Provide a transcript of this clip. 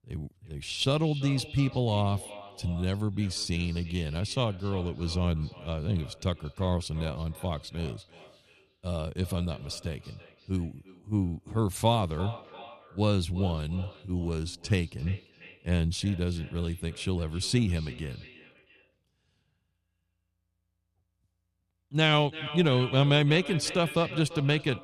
They they shuttled these people off. To never be seen again. I saw a girl that was on I think it was Tucker Carlson on Fox News, uh, if I'm not mistaken, who who her father was one who was taken and she doesn't really think she'll ever see him again. Now, you know, am I making stuff up just to make it